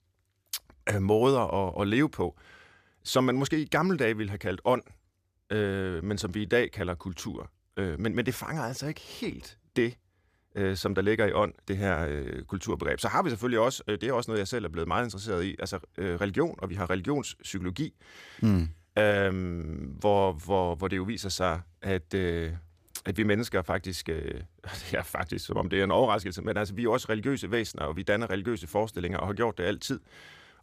øh, måder at, at leve på, som man måske i gamle dage ville have kaldt ånd, øh, men som vi i dag kalder kultur. Øh, men, men det fanger altså ikke helt det, øh, som der ligger i ånd, det her øh, kulturbegreb. Så har vi selvfølgelig også, øh, det er også noget, jeg selv er blevet meget interesseret i, altså øh, religion, og vi har religionspsykologi, mm. øh, hvor, hvor, hvor det jo viser sig, at... Øh, at vi mennesker faktisk, ja faktisk som om det er en overraskelse, men altså vi er også religiøse væsener, og vi danner religiøse forestillinger, og har gjort det altid,